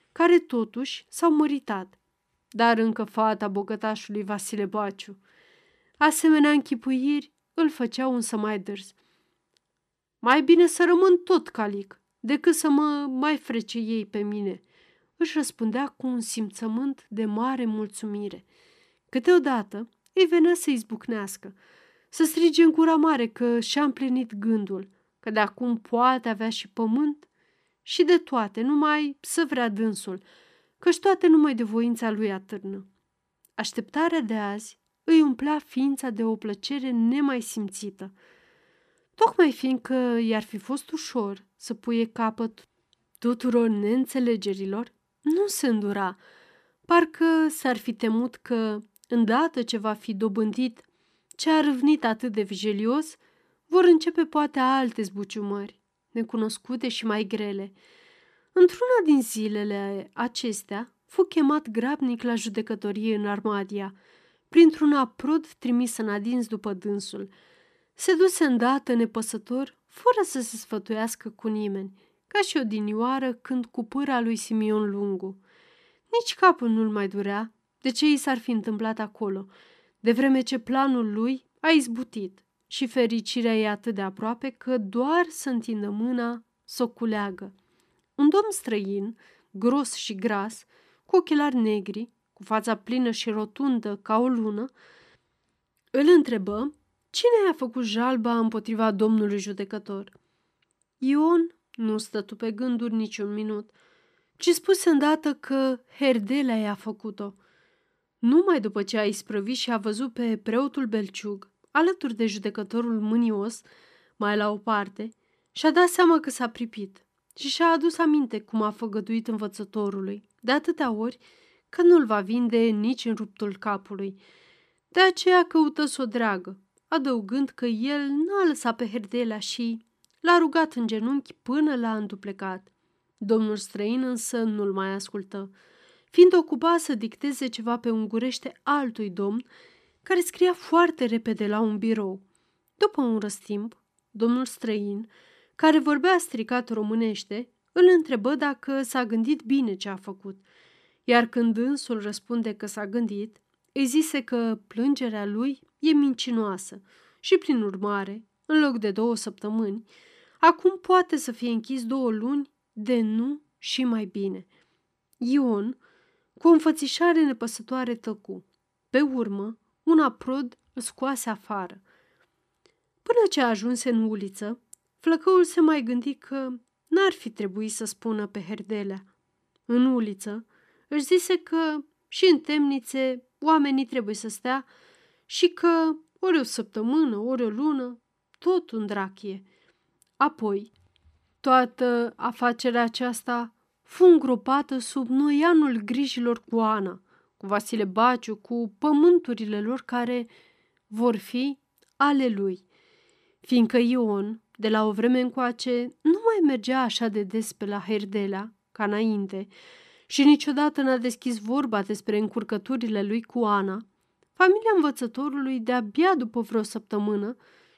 care totuși s-au măritat, dar încă fata bogătașului Vasile Baciu. Asemenea închipuiri îl făceau însă mai dârzi. Mai bine să rămân tot calic, decât să mă mai frece ei pe mine." Își răspundea cu un simțământ de mare mulțumire. Câteodată îi venea să izbucnească, să strige în cura mare că și-a împlinit gândul, că de acum poate avea și pământ și de toate, numai să vrea dânsul, că și toate numai de voința lui atârnă. Așteptarea de azi îi umplea ființa de o plăcere nemai simțită, tocmai fiindcă i-ar fi fost ușor să puie capăt tuturor neînțelegerilor, nu se îndura, parcă s-ar fi temut că, îndată ce va fi dobândit ce a râvnit atât de vigilios, vor începe poate alte zbuciumări, necunoscute și mai grele. Într-una din zilele acestea, fu chemat grabnic la judecătorie în armadia, printr-un aprod trimis în adins după dânsul. Se duse îndată nepăsător, fără să se sfătuiască cu nimeni, ca și o dinioară când cu pâra lui Simion Lungu. Nici capul nu-l mai durea, de ce i s-ar fi întâmplat acolo, de vreme ce planul lui a izbutit și fericirea e atât de aproape că doar să întindă mâna să o culeagă. Un domn străin, gros și gras, cu ochelari negri, cu fața plină și rotundă ca o lună, îl întrebă cine a făcut jalba împotriva domnului judecător. Ion nu stătu pe gânduri niciun minut, ci spuse îndată că Herdelea i-a făcut-o. Numai după ce a isprăvit și a văzut pe preotul Belciug, alături de judecătorul mânios, mai la o parte, și-a dat seama că s-a pripit și și-a adus aminte cum a făgăduit învățătorului, de atâtea ori că nu-l va vinde nici în ruptul capului. De aceea căută să o dragă, adăugând că el n-a lăsat pe herdelea și l-a rugat în genunchi până l-a înduplecat. Domnul străin însă nu-l mai ascultă fiind ocupat să dicteze ceva pe ungurește altui domn, care scria foarte repede la un birou. După un răstimp, domnul străin, care vorbea stricat românește, îl întrebă dacă s-a gândit bine ce a făcut, iar când însul răspunde că s-a gândit, îi zise că plângerea lui e mincinoasă și, prin urmare, în loc de două săptămâni, acum poate să fie închis două luni de nu și mai bine. Ion, cu o înfățișare nepăsătoare tăcu. Pe urmă, un aprod îl scoase afară. Până ce a ajuns în uliță, flăcăul se mai gândi că n-ar fi trebuit să spună pe herdelea. În uliță își zise că și în temnițe oamenii trebuie să stea și că ori o săptămână, ori o lună, tot un drachie. Apoi, toată afacerea aceasta fu îngropată sub noianul grijilor cu Ana, cu Vasile Baciu, cu pământurile lor care vor fi ale lui. Fiindcă Ion, de la o vreme încoace, nu mai mergea așa de des pe la Herdela ca înainte și niciodată n-a deschis vorba despre încurcăturile lui cu Ana, familia învățătorului de-abia după vreo săptămână